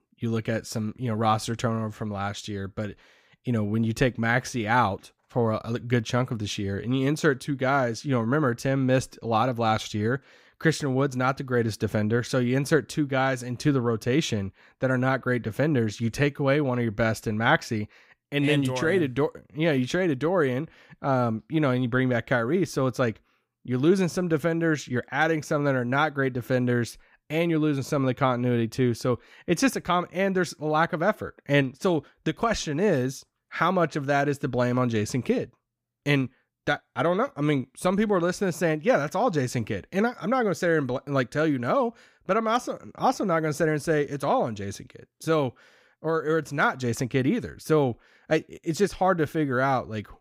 You look at some you know, roster turnover from last year, but you know, when you take Maxi out for a good chunk of this year and you insert two guys, you know, remember Tim missed a lot of last year. Christian Woods not the greatest defender, so you insert two guys into the rotation that are not great defenders. You take away one of your best in Maxi, and, and then you Dorian. traded you Dor- yeah, you traded Dorian, um, you know, and you bring back Kyrie. So it's like you're losing some defenders, you're adding some that are not great defenders, and you're losing some of the continuity too. So it's just a common, and there's a lack of effort. And so the question is, how much of that is to blame on Jason Kidd? And that, I don't know. I mean, some people are listening and saying, yeah, that's all Jason Kidd. And I am not gonna sit there and like tell you no, but I'm also also not gonna sit here and say it's all on Jason Kidd. So or or it's not Jason Kidd either. So I, it's just hard to figure out like